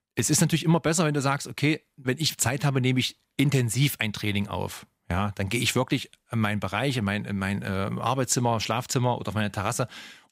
Es ist natürlich immer besser, wenn du sagst, okay, wenn ich Zeit habe, nehme ich intensiv ein Training auf. Ja? Dann gehe ich wirklich in meinen Bereich, in mein, in mein äh, Arbeitszimmer, Schlafzimmer oder auf meine Terrasse